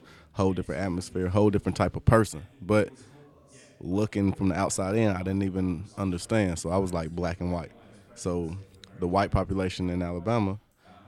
different atmosphere. Whole different type of person. But looking from the outside in, I didn't even understand. So I was like black and white. So the white population in alabama